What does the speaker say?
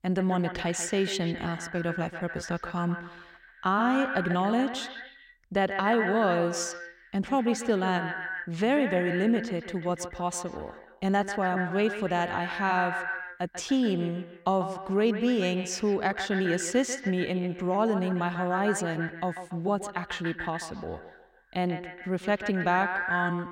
and the monetization aspect of lifepurpose.com, I acknowledge that I was and probably still am very, very limited to what's possible. And that's why I'm grateful that I have a team of great beings who actually assist me in broadening my horizon of what's actually possible. And reflecting back on,